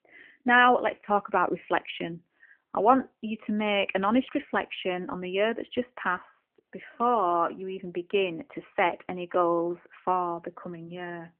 Now, let's talk about reflection. I want you to make an honest reflection on the year that's just passed before you even begin to set any goals for the coming year.